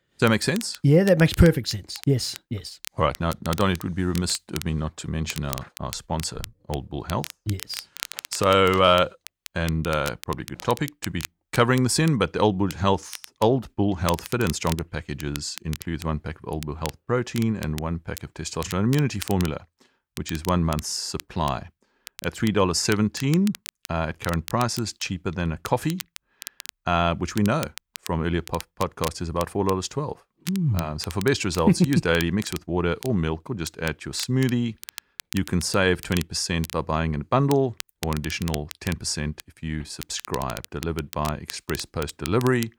that make sense? Yeah, that makes perfect sense. Yes, yes. All right. Now, now Don, it would be remiss of me not to mention our, our sponsor, Old Bull Health. Yes. So, uh, and uh, probably a good topic to be covering this in, but the Old Bull Health Old Bull Health fit and stronger packages includes one pack of Old Bull Health protein and one pack of testosterone immunity formula, which is one month's supply. At $3.17 uh, at current prices, cheaper than a coffee, uh, which we know from earlier po- podcasts is about $4.12. Mm. Uh, so for best results, use daily, mix with water or milk or just add to your smoothie. You can save 20% by buying in a bundle or an additional 10% if you subscribe. Delivered by Express Post Delivery